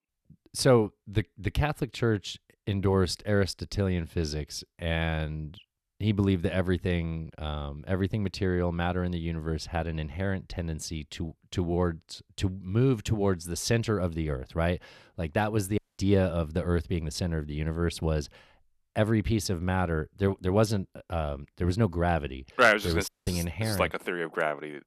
So the the Catholic Church endorsed Aristotelian physics, and he believed that everything, um, everything material matter in the universe had an inherent tendency to towards to move towards the center of the Earth. Right, like that was the idea of the Earth being the center of the universe. Was every piece of matter there? There wasn't. um, There was no gravity. Right. I was just going to say something inherent. Like a theory of gravity.